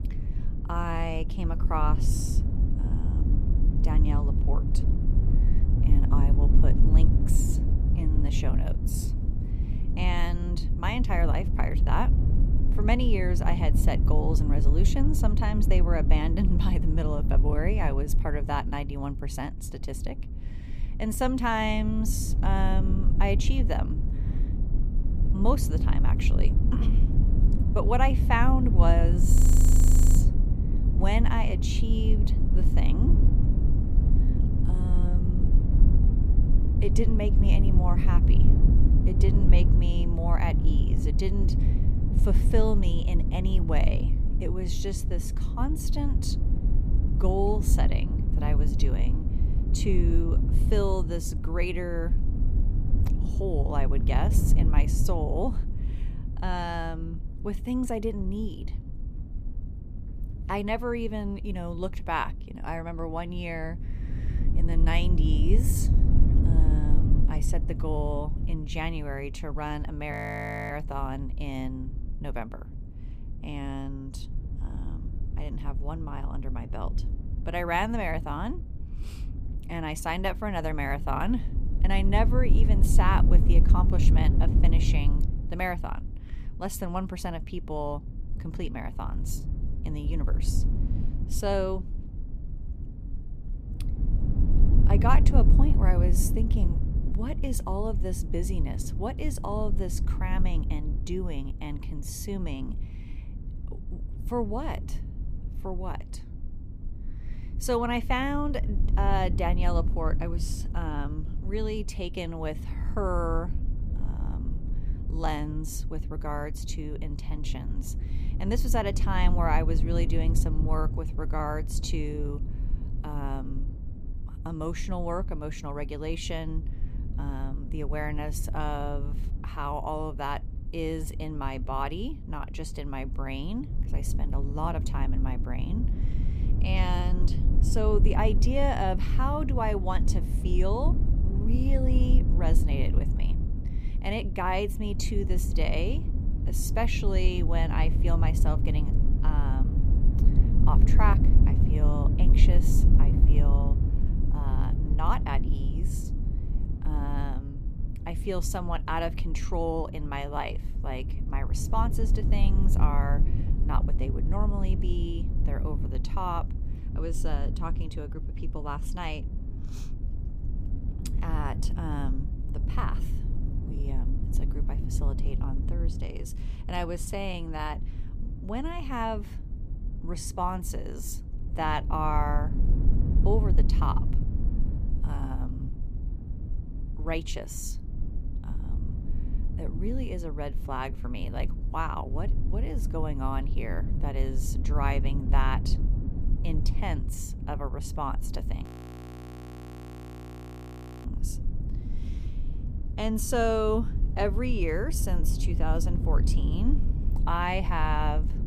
I came across um, Danielle Laporte, and I will put links in the show notes. And my entire life prior to that, for many years, I had set goals and resolutions. Sometimes they were abandoned by the middle of February. I was part of that ninety-one percent statistic, and sometimes um, I achieved them. Most of the time, actually, but what I found was, when I achieved the thing, um, it didn't make me any more happy. It didn't make me more at ease. It didn't. Fulfill me in any way. It was just this constant goal setting that I was doing to fill this greater hole, I would guess, in my soul um, with things I didn't need. I never even, you know, looked back. You know, I remember one year in the 90s, um, I set the goal in January to run a marathon in. November. And um, I didn't have one mile under my belt. But I ran the marathon and I signed up for another marathon. And I never even sat with the accomplishment of finishing the marathon. Less than 1% of people complete marathons in the universe. So I got to a point where I was thinking, what is all of this busyness? What is all of this cramming and doing and consuming for what? For what? So, when I found uh, Danielle Laporte, I was um, really taken with her um, lens with regards to intentions. And this was at a time where I was really doing some work with regards to. Um, Emotional work, emotional regulation, um, the awareness of how all of that is in my body, not just in my brain, because I spend a lot of time in my brain. And so the idea of how do I want to feel really resonated with me. And it guides me to this day, especially when I feel myself getting um, off track. I feel anxious. I feel. Uh, not at ease, um, I feel somewhat out of control in my life. Like my responses to things are not what they would normally be. They're over the top. I was uh, talking to a group of people last night at um, the path. We um, it's a group I facilitate on Thursdays. and I was saying that when I have responses that are, over the top um, righteous um, it really is a red flag for me like wow what what is going on here that is driving that intense of a response to things and so every year since 2014 i have